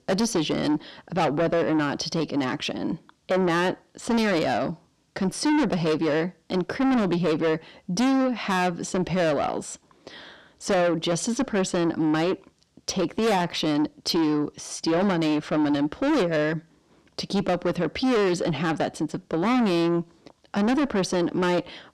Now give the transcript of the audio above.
a decision about whether or not to take an action. In that scenario, consumer behavior and criminal behavior do have some parallels. So, just as a person might take the action to steal money from an employer to keep up with her peers and have that sense of belonging, another person might